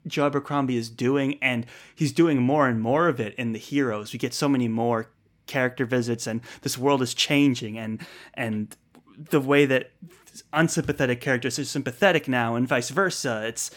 joe is doing and he's doing more and more of it in the heroes we get so many more character visits and this world is changing and and the way that unsympathetic characters are sympathetic now and vice versa it's